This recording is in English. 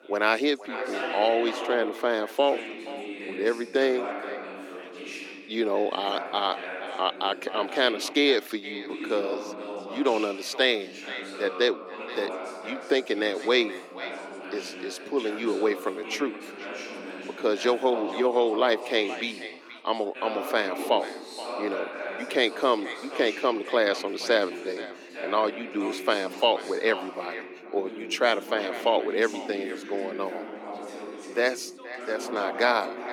when I hear people always trying to find fault with everything you know, I, I, I, I'm kind of scared for you because you don't understand that that that you thinking that way is is pulling you away from the truth. Because your whole your whole life can't be I'm a, I'm gonna find fault. You know, you can't come you can't come to class on the Sabbath day and all you do is find fault with everybody or you try to find fault with everything that's going on. That's that's not godly.